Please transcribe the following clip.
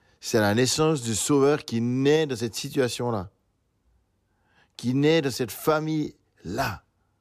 c'est la naissance du Sauveur qui naît dans cette situation-là, qui naît dans cette famille-là.